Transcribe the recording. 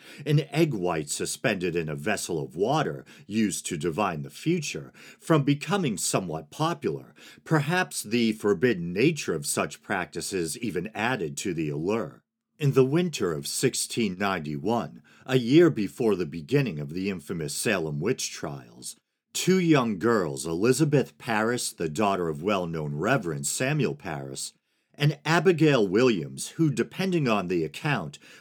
an egg white suspended in a vessel of water used to divine the future, from becoming somewhat popular. Perhaps the forbidden nature of such practices even added to the allure. In the winter of 1691, a year before the beginning of the infamous Salem witch trials, two young girls, Elizabeth Paris, the daughter of well known Reverend Samuel Paris, and Abigail Williams, who, depending on the account,